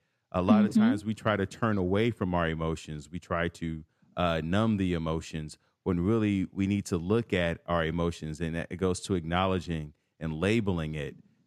a lot mm-hmm. of times we try to turn away from our emotions. We try to uh, numb the emotions. When really we need to look at our emotions, and it goes to acknowledging and labeling it,